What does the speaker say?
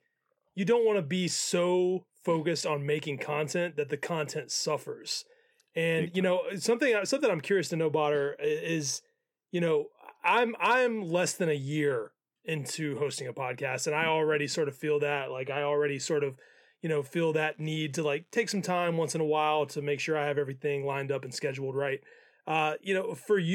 you don't want to be so focused on making content that the content suffers. And make you know, something something I'm curious to know, about her is, you know, I'm I'm less than a year into hosting a podcast, and I already sort of feel that, like, I already sort of, you know, feel that need to like take some time once in a while to make sure I have everything lined up and scheduled right. Uh, you know, for